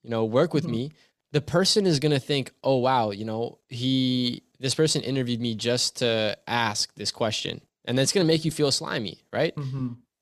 you know work with mm-hmm. me the person is going to think oh wow you know he this person interviewed me just to ask this question and that's going to make you feel slimy right mm-hmm.